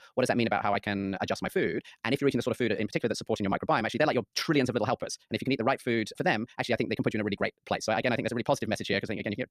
what does that mean about how i can adjust my food and if you're eating the sort of food in particular that's supporting your microbiome, actually they're like your trillions of little helpers. And if you can eat the right food for them, actually I think they can put you in a really great place. So again, I think there's a really positive message here, because I think again, you can get